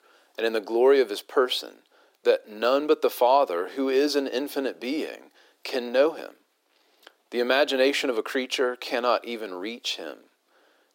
and in the glory of his person that none but the Father, who is an infinite being, can know him. The imagination of a creature cannot even reach him.